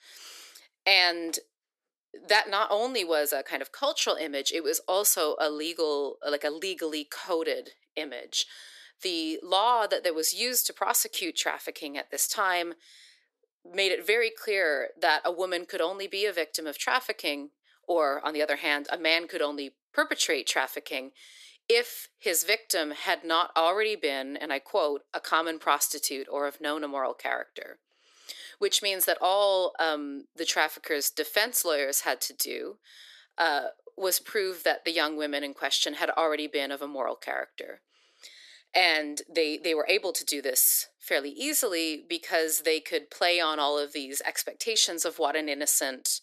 And that not only was a kind of cultural image, it was also a legal, like a legally coded image. The law that that was used to prosecute trafficking at this time made it very clear that a woman could only be a victim of trafficking. Or on the other hand, a man could only perpetrate trafficking if his victim had not already been—and I quote—a common prostitute or of known immoral character. Which means that all um, the trafficker's defense lawyers had to do uh, was prove that the young women in question had already been of a moral character, and they they were able to do this fairly easily because they could play on all of these expectations of what an innocent